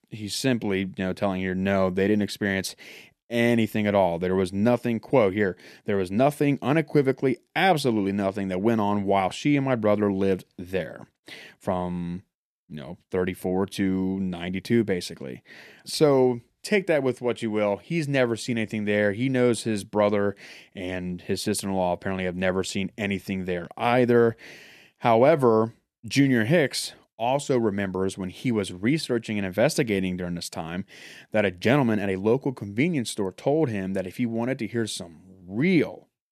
he's simply you know telling her, no, they didn't experience anything at all. There was nothing, quote, here, there was nothing unequivocally, absolutely nothing that went on while she and my brother lived there. From no 34 to 92 basically so take that with what you will he's never seen anything there he knows his brother and his sister-in-law apparently have never seen anything there either however junior hicks also remembers when he was researching and investigating during this time that a gentleman at a local convenience store told him that if he wanted to hear some real